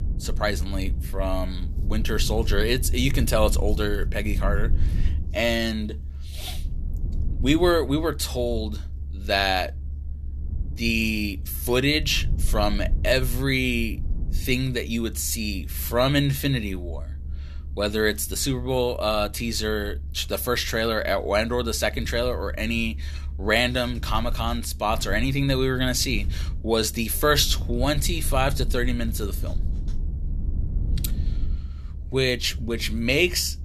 from Winter Soldier. It's you can tell it's older Peggy Carter, and we were we were told that the footage from everything that you would see from Infinity War, whether it's the Super Bowl uh, teaser, the first trailer, at and or the second trailer, or any random comic-con spots or anything that we were going to see was the first 25 to 30 minutes of the film which which makes